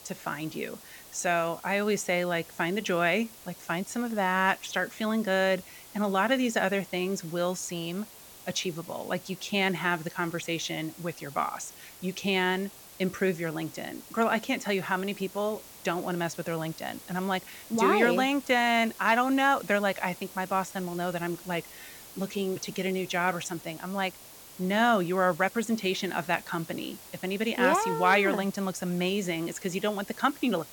to find you. So I always say, like, find the joy, like find some of that, start feeling good. And a lot of these other things will seem Achievable. Like you can have the conversation with your boss. You can improve your LinkedIn. Girl, I can't tell you how many people don't want to mess with their LinkedIn. And I'm like, do your LinkedIn. I don't know. They're like, I think my boss then will know that I'm like looking to get a new job or something. I'm like, no, you are a representation of that company. If anybody asks yeah. you why your LinkedIn looks amazing, it's cuz you don't want the company to look